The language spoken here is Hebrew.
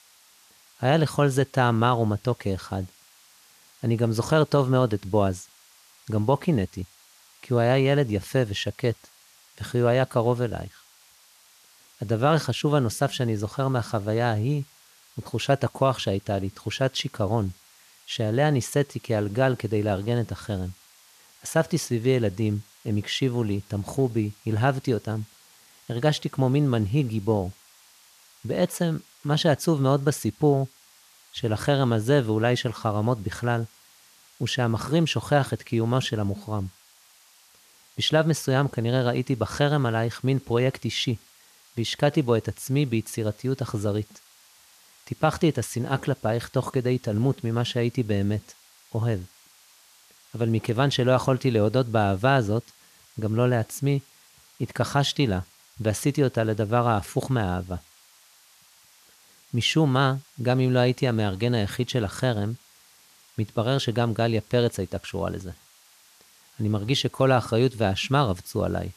היה לכל זה טעם מר ומתוק כאחד. אני גם זוכר טוב מאוד את בועז. גם בו קינאתי, כי הוא היה ילד יפה ושקט, וכי הוא היה קרוב אלייך. הדבר החשוב הנוסף שאני זוכר מהחוויה ההיא, הוא תחושת הכוח שהייתה לי, תחושת שיכרון, שעליה נישאתי כעלגל כדי לארגן את החרם. אספתי סביבי ילדים, הם הקשיבו לי, תמכו בי, הלהבתי אותם, הרגשתי כמו מין מנהיג גיבור. בעצם, מה שעצוב מאוד בסיפור של החרם הזה ואולי של חרמות בכלל, הוא שהמחרים שוכח את קיומו של המוחרם. בשלב מסוים כנראה ראיתי בחרם עלייך מין פרויקט אישי, והשקעתי בו את עצמי ביצירתיות אכזרית. טיפחתי את השנאה כלפייך תוך כדי התעלמות ממה שהייתי באמת אוהב. אבל מכיוון שלא יכולתי להודות באהבה הזאת, גם לא לעצמי, התכחשתי לה, ועשיתי אותה לדבר ההפוך מאהבה. משום מה, גם אם לא הייתי המארגן היחיד של החרם, מתברר שגם גליה פרץ הייתה קשורה לזה. אני מרגיש שכל האחריות והאשמה רבצו עליי.